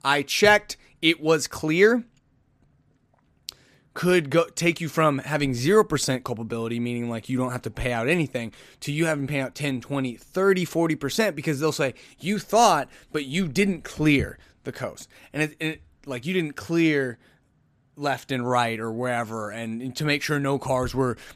I checked, it was clear, could go, take you from having 0% culpability, meaning like you don't have to pay out anything, to you having to pay out 10, 20, 30, 40%, because they'll say, you thought, but you didn't clear the coast. And it, it, like, you didn't clear left and right or wherever, and, and to make sure no cars were